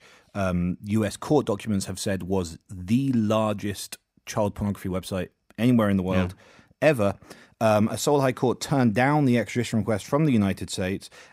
um, US court documents have said was the largest child pornography website anywhere in the world yeah. ever. Um, a Seoul High Court turned down the extradition request from the United States.